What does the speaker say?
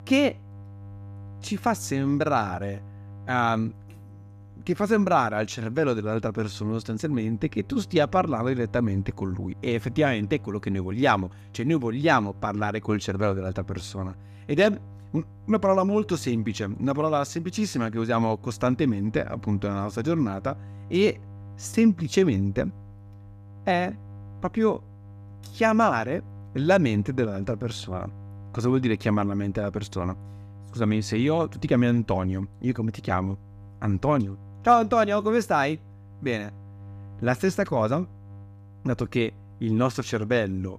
che ci fa sembrare... Um, che fa sembrare al cervello dell'altra persona sostanzialmente che tu stia parlando direttamente con lui e effettivamente è quello che noi vogliamo cioè noi vogliamo parlare col cervello dell'altra persona ed è un, una parola molto semplice una parola semplicissima che usiamo costantemente appunto nella nostra giornata e semplicemente è proprio chiamare la mente dell'altra persona cosa vuol dire chiamare la mente della persona? scusami se io tu ti chiami Antonio io come ti chiamo? Antonio Ciao Antonio, come stai? Bene. La stessa cosa, dato che il nostro cervello